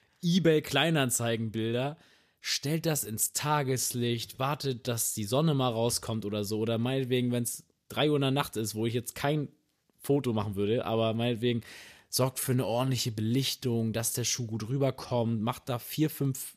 Ebay-Kleinanzeigenbilder. Stellt das ins Tageslicht, wartet, dass die Sonne mal rauskommt oder so, oder meinetwegen, wenn es drei Uhr in Nacht ist, wo ich jetzt kein Foto machen würde, aber meinetwegen sorgt für eine ordentliche Belichtung, dass der Schuh gut rüberkommt, macht da vier, fünf